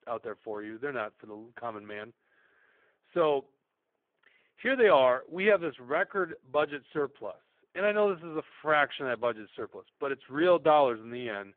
out there for you. They're not for the common man. So, here they are. We have this record budget surplus. And I know this is a fraction of that budget surplus, but it's real dollars in the end.